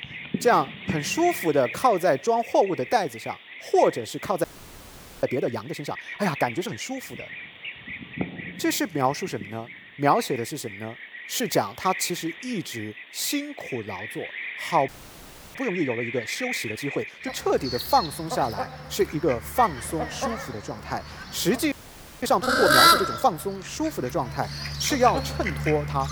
，这样很舒服的靠在装货物的袋子上，或者是靠在别的羊的身上，哎呀，感觉是很舒服的。这是描述什么呢？描写的是什么呢？是讲他其实一直辛苦劳作。好不容易有了一个休息的机会，就彻底的放松下来，是一个放松舒服的状态。实际上，通过描述这种放松舒服的状态，是要衬托他